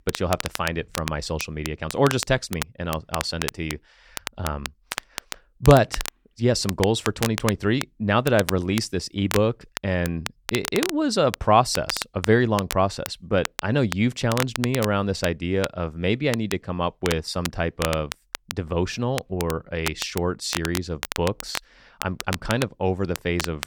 but you'll have to find it from my social media accounts or just text me and i'll, I'll send it to you um, but yes yeah, some goals for 2023 now that i've released this ebook and it was a process, a very long process. But I know you've challenged me around this idea of maybe I need to come up with some type of devotional or a short series of books. i'm I'm kind of over the phase of